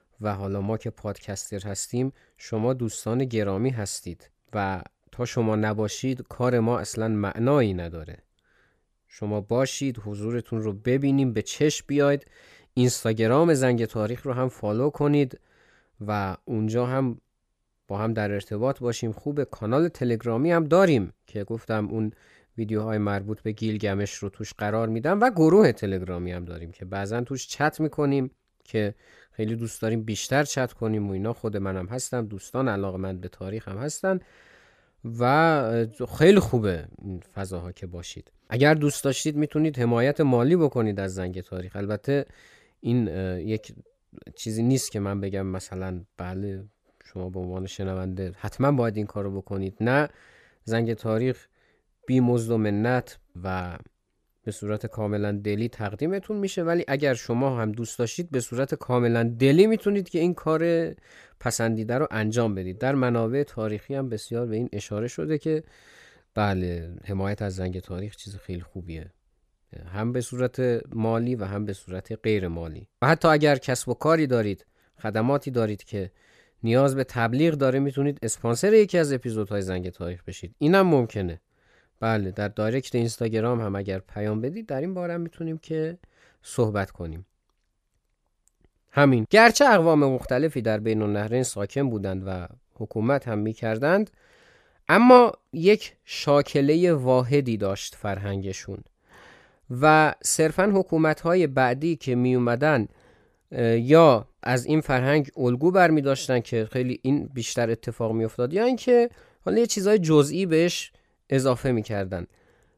و حالا ما که پادکستر هستیم شما دوستان گرامی هستید و تا شما نباشید کار ما اصلا معنایی نداره شما باشید حضورتون رو ببینیم به چشم بیاید اینستاگرام زنگ تاریخ رو هم فالو کنید و اونجا هم با هم در ارتباط باشیم خوب کانال تلگرامی هم داریم که گفتم اون ویدیوهای مربوط به گیلگمش رو توش قرار میدم و گروه تلگرامی هم داریم که بعضا توش چت میکنیم که خیلی دوست داریم بیشتر چت کنیم و اینا خود منم هستم دوستان علاقه من به تاریخ هم هستن و خیلی خوبه این فضاها که باشید اگر دوست داشتید میتونید حمایت مالی بکنید از زنگ تاریخ البته این یک چیزی نیست که من بگم مثلا بله شما به عنوان شنونده حتما باید این کار رو بکنید نه زنگ تاریخ بی و منت و به صورت کاملا دلی تقدیمتون میشه ولی اگر شما هم دوست داشتید به صورت کاملا دلی میتونید که این کار پسندیده رو انجام بدید در منابع تاریخی هم بسیار به این اشاره شده که بله حمایت از زنگ تاریخ چیز خیلی خوبیه هم به صورت مالی و هم به صورت غیر مالی و حتی اگر کسب و کاری دارید خدماتی دارید که نیاز به تبلیغ داره میتونید اسپانسر یکی از اپیزودهای های زنگ تاریخ بشید اینم ممکنه بله در دایرکت اینستاگرام هم اگر پیام بدید در این باره میتونیم که صحبت کنیم همین گرچه اقوام مختلفی در بین النهرین ساکن بودند و حکومت هم میکردند اما یک شاکله واحدی داشت فرهنگشون و صرفا حکومت های بعدی که می اومدن یا از این فرهنگ الگو بر می داشتن که خیلی این بیشتر اتفاق می افتاد یا اینکه حالا یه چیزهای جزئی بهش اضافه میکردن